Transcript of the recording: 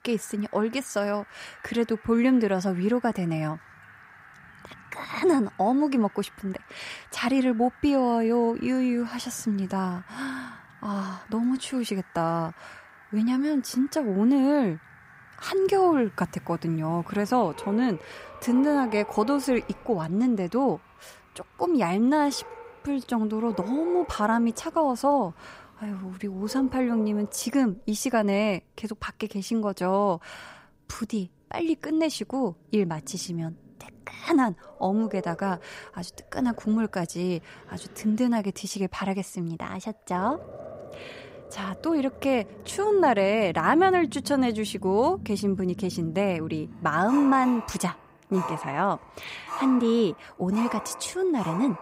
있으니 얼겠어요. 그래도 볼륨 들어서 위로가 되네요. 따끈한 어묵이 먹고 싶은데, 자리를 못 비워요, 유유 하셨습니다. 아, 너무 추우시겠다. 왜냐면 진짜 오늘 한겨울 같았거든요. 그래서 저는 든든하게 겉옷을 입고 왔는데도, 조금 얇나 싶을 정도로 너무 바람이 차가워서, 아유, 우리 5386님은 지금 이 시간에 계속 밖에 계신 거죠. 부디 빨리 끝내시고, 일 마치시면, 뜨끈한 어묵에다가 아주 뜨끈한 국물까지 아주 든든하게 드시길 바라겠습니다. 아셨죠? 자, 또 이렇게 추운 날에 라면을 추천해주시고 계신 분이 계신데, 우리 마음만 부자. 님께서요 한디 오늘같이 추운 날에는